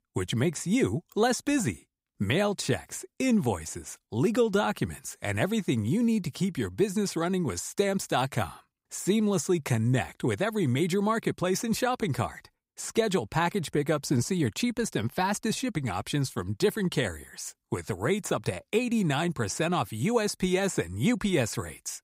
which makes you less busy. Mail checks, invoices, legal documents, and everything you need to keep your business running with Stamps.com seamlessly connect with every major marketplace and shopping cart. Schedule package pickups and see your cheapest and fastest shipping options from different carriers, with rates up to 89% off USPS and UPS rates.